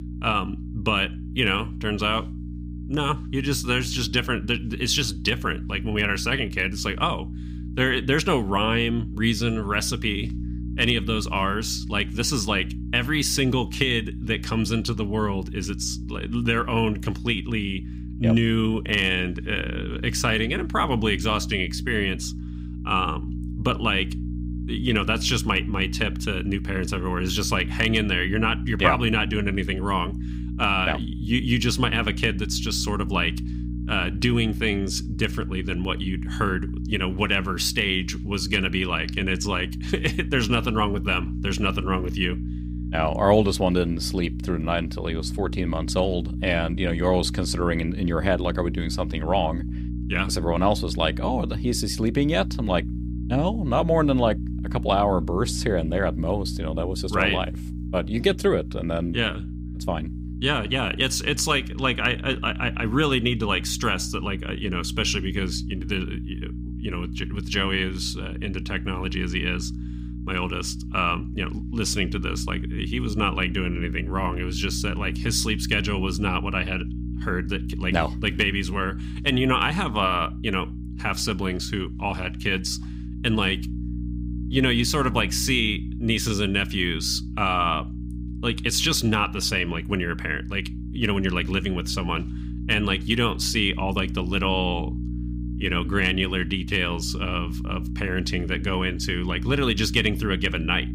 but you know turns out no you just there's just different it's just different like when we had our second kid it's like oh there, there's no rhyme reason recipe any of those R's like this is like every single kid that comes into the world is it's like, their own completely yep. new and uh, exciting and probably exhausting experience. Um, but, like, you know, that's just my my tip to new parents everywhere is just like, hang in there. You're not, you're probably yeah. not doing anything wrong. Uh, no. you, you just might have a kid that's just sort of like uh doing things differently than what you'd heard, you know, whatever stage was going to be like. And it's like, there's nothing wrong with them. There's nothing wrong with you. Now, our oldest one didn't sleep through the night until he was 14 months old. And, you know, you're always considering in, in your head, like, are we doing something wrong? Yeah. Because everyone else was like, oh, the, he's sleeping yet? I'm like, no, not more than like a couple hour bursts here and there at most. You know that was just right. my life, but you get through it, and then yeah, it's fine. Yeah, yeah, it's it's like like I, I, I really need to like stress that like you know especially because you know with Joey is into technology as he is, my oldest, um, you know, listening to this, like he was not like doing anything wrong. It was just that like his sleep schedule was not what I had heard that like no. like babies were, and you know I have uh, you know half siblings who all had kids and like you know you sort of like see nieces and nephews uh like it's just not the same like when you're a parent like you know when you're like living with someone and like you don't see all like the little you know granular details of of parenting that go into like literally just getting through a given night